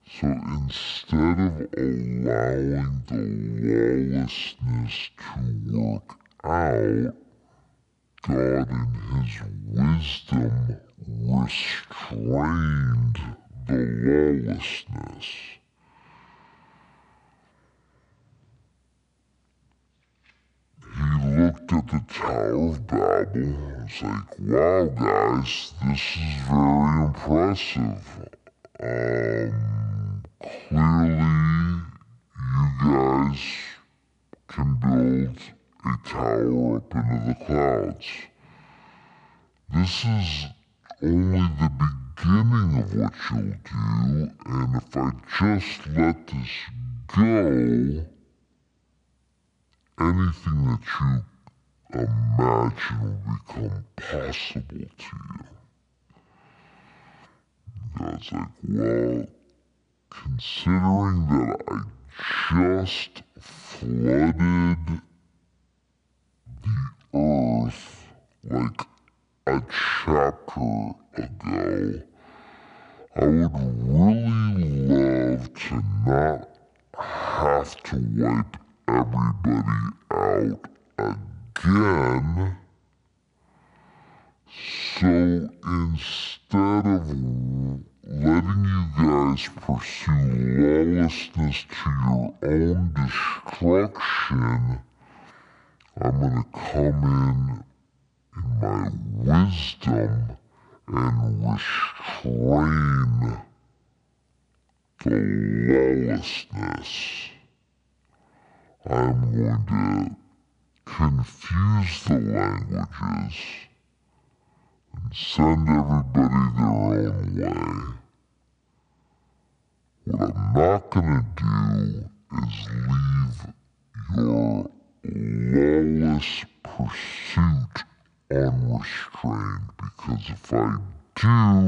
So instead of allowing the lawlessness to work out, God in his wisdom restrained the lawlessness. He looked at the Tower of Babel and was like, wow, guys, this is very impressive. Um, clearly, you guys can build a tower up into the clouds. This is only the beginning of what you'll do. And if I just let this go, anything that you imagine will become possible to you. God's like, well, considering that I just flooded the earth like a chapter ago, I would really love to not. Have to wipe everybody out again. So instead of w- letting you guys pursue lawlessness to your own destruction, I'm going to come in in my wisdom and restrain the lawlessness. I'm going to confuse the languages and send everybody their own way. What I'm not going to do is leave your lawless pursuit unrestrained because if I do,